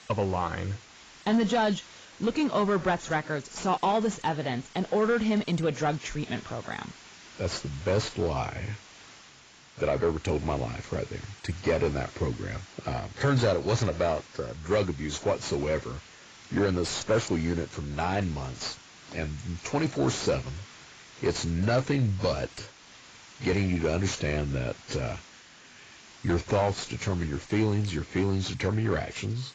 of a line. And the judge, looking over Brett's records, saw all this evidence and ordered him into a drug treatment program. That's the best lie that I've ever told in my life, right there. To get in that program, uh, turns out it wasn't about uh, drug abuse whatsoever. You're in this special unit for nine months. And 24 7, it's nothing but getting you to understand that uh, your thoughts determine your feelings, your feelings determine your actions,